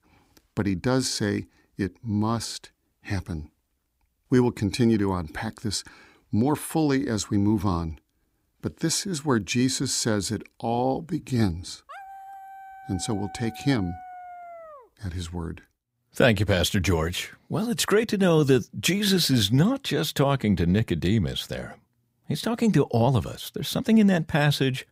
but he does say it must happen. We will continue to unpack this more fully as we move on, but this is where Jesus says it all begins. And so we'll take him at his word. Thank you, Pastor George. Well, it's great to know that Jesus is not just talking to Nicodemus there, he's talking to all of us. There's something in that passage